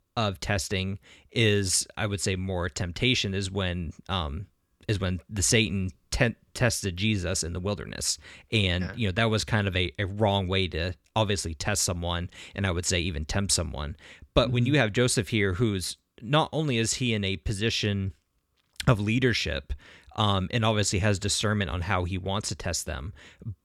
of testing is i would say more temptation is when, um, is when the satan tem- Tested Jesus in the wilderness. And, yeah. you know, that was kind of a, a wrong way to obviously test someone. And I would say even tempt someone. But mm-hmm. when you have Joseph here, who's not only is he in a position of leadership um, and obviously has discernment on how he wants to test them,